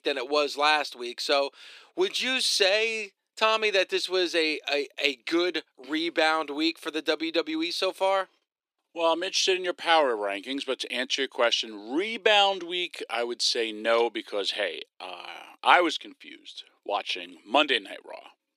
than it was last week. So, would you say, Tommy, that this was a a, a good rebound week for the WWE so far? Well, I'm interested in your power rankings, but to answer your question, rebound week, I would say no, because hey, uh, I was confused. Watching Monday Night Raw.